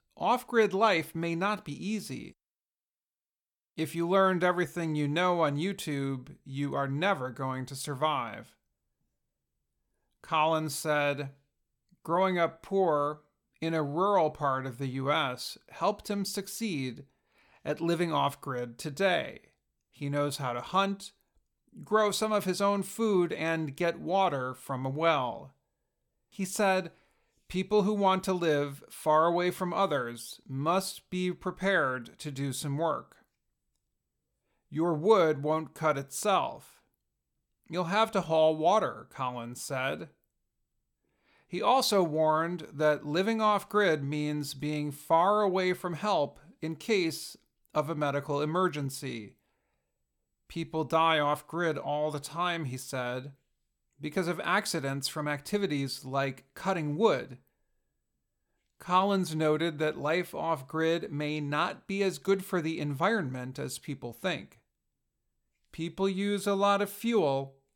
off grid life may not be easy. If you learned everything you know on YouTube, you are never going to survive. Collins said growing up poor in a rural part of the U.S. helped him succeed at living off grid today. He knows how to hunt, grow some of his own food, and get water from a well. He said, People who want to live far away from others must be prepared to do some work. Your wood won't cut itself. You'll have to haul water, Collins said. He also warned that living off grid means being far away from help in case of a medical emergency. People die off grid all the time, he said, because of accidents from activities like cutting wood. Collins noted that life off grid may not be as good for the environment as people think. People use a lot of fuel